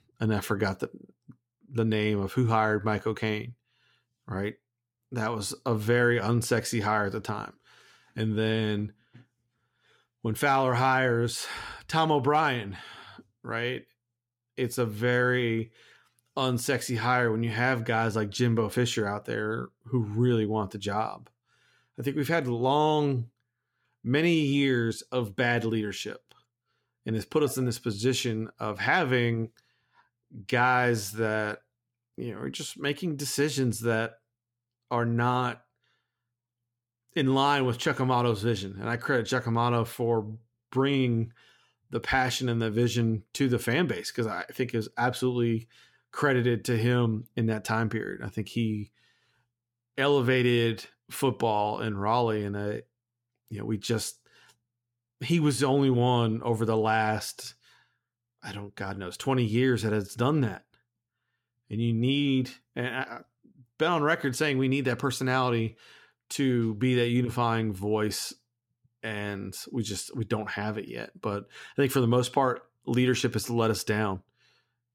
um, and I forgot the the name of who hired Michael Caine, right? That was a very unsexy hire at the time. And then when Fowler hires Tom O'Brien, right? It's a very unsexy hire when you have guys like Jimbo Fisher out there who really want the job. I think we've had long. Many years of bad leadership, and has put us in this position of having guys that you know are just making decisions that are not in line with Chuck Amato's vision. And I credit Chuck Amato for bringing the passion and the vision to the fan base because I think is absolutely credited to him in that time period. I think he elevated football in Raleigh, and a, yeah you know, we just he was the only one over the last i don't god knows twenty years that has done that, and you need and i I've been on record saying we need that personality to be that unifying voice, and we just we don't have it yet, but I think for the most part leadership has let us down